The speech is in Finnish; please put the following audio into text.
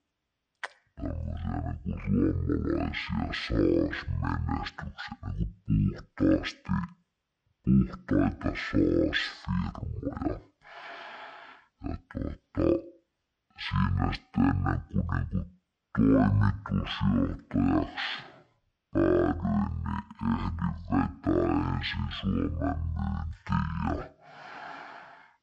niin kuin suomalaisia SaaS-menestyksiä, niin kuin puhtaasti puhtaita SaaS-firmoja. Ja tuota, siinä sitten ennen kuin, niin kuin toimitusjohtajaksi päädyin, niin ehdin vetää ensin Suomen myyntiin ja,